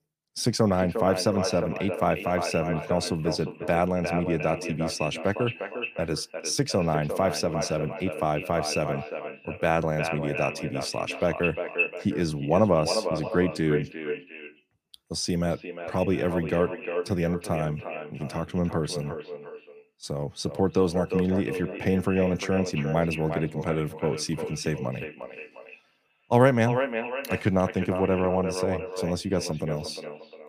609-577-8557. You can also visit badlandsmedia.tv/becker that is 609-577-8557 or badlandsmedia.tv/becker. He is one of us. He's a great dude. You'll we'll see him at probably every Gart till the end of time. You can talk to him in person. So support those in our community. If you're paying for your own insurance, you might as well get a competitive quote. See if you can save money. All right, man. I could not think of whatever I wanted to say. So unless you got something else,